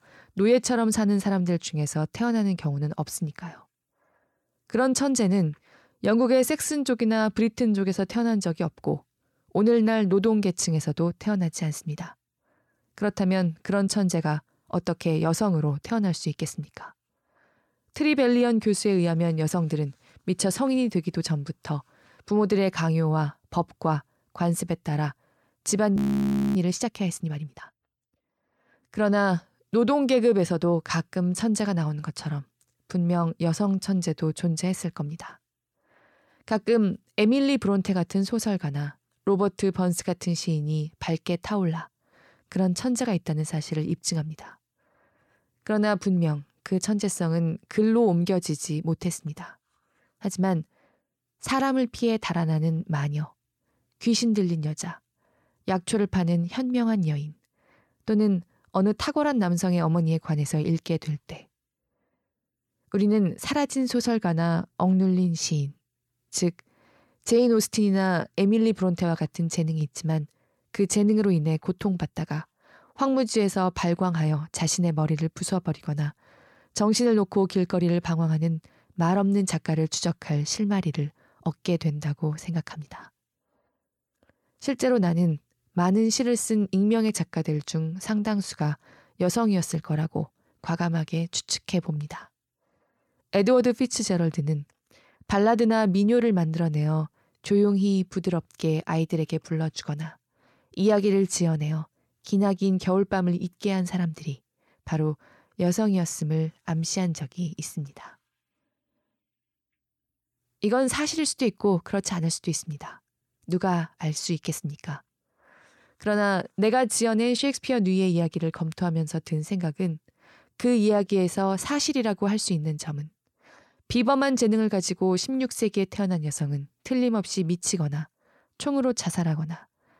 노예처럼 사는 사람들 중에서 태어나는 경우는 없으니까요. 그런 천재는 영국의 색슨족이나 브리튼족에서 태어난 적이 없고. 오늘날 노동계층에서도 태어나지 않습니다. 그렇다면 그런 천재가 어떻게 여성으로 태어날 수 있겠습니까? 트리벨리언 교수에 의하면 여성들은 미처 성인이 되기도 전부터 부모들의 강요와 법과 관습에 따라 집안일을 시작해야 했으니 말입니다. 그러나 노동계급에서도 가끔 천재가 나오는 것처럼 분명 여성 천재도 존재했을 겁니다. 가끔 에밀리 브론테 같은 소설가나 로버트 번스 같은 시인이 밝게 타올라 그런 천재가 있다는 사실을 입증합니다. 그러나 분명 그 천재성은 글로 옮겨지지 못했습니다. 하지만 사람을 피해 달아나는 마녀, 귀신 들린 여자, 약초를 파는 현명한 여인, 또는 어느 탁월한 남성의 어머니에 관해서 읽게 될때 우리는 사라진 소설가나 억눌린 시인, 즉, 제인 오스틴이나 에밀리 브론테와 같은 재능이 있지만 그 재능으로 인해 고통받다가 황무지에서 발광하여 자신의 머리를 부숴버리거나 정신을 놓고 길거리를 방황하는 말없는 작가를 추적할 실마리를 얻게 된다고 생각합니다. 실제로 나는 많은 시를 쓴 익명의 작가들 중 상당수가 여성이었을 거라고 과감하게 추측해 봅니다. 에드워드 피츠 제럴드는 발라드나 민요를 만들어내어 조용히 부드럽게 아이들에게 불러주거나 이야기를 지어내어 기나긴 겨울밤을 잊게 한 사람들이 바로 여성이었음을 암시한 적이 있습니다. 이건 사실일 수도 있고 그렇지 않을 수도 있습니다. 누가 알수 있겠습니까? 그러나 내가 지어낸 셰익스피어 뉴이의 이야기를 검토하면서 든 생각은 그 이야기에서 사실이라고 할수 있는 점은, 비범한 재능을 가지고 16세기에 태어난 여성은 틀림없이 미치거나 총으로 자살하거나